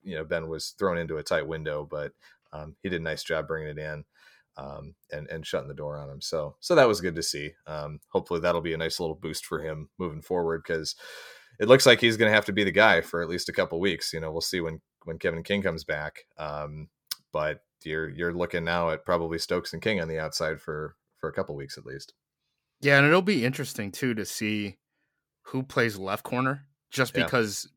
You know Ben was thrown into a tight window, but um, he did a nice job bringing it in um, and and shutting the door on him. So so that was good to see. Um, hopefully that'll be a nice little boost for him moving forward because it looks like he's going to have to be the guy for at least a couple weeks. You know we'll see when when Kevin King comes back. Um, but you're you're looking now at probably Stokes and King on the outside for for a couple weeks at least. Yeah, and it'll be interesting too to see who plays left corner, just because